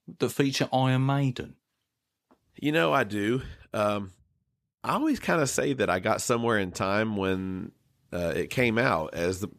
that feature Iron Maiden? You know, I do. Um, I always kind of say that I got somewhere in time when uh, it came out, as